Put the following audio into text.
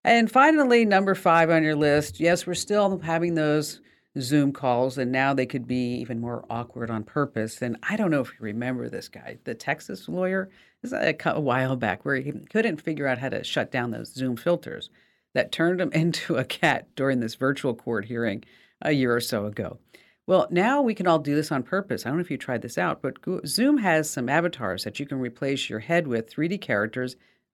And finally, number five on your list yes, we're still having those Zoom calls, and now they could be even more awkward on purpose. And I don't know if you remember this guy, the Texas lawyer, this is a while back, where he couldn't figure out how to shut down those Zoom filters that turned him into a cat during this virtual court hearing a year or so ago well now we can all do this on purpose i don't know if you tried this out but zoom has some avatars that you can replace your head with 3d characters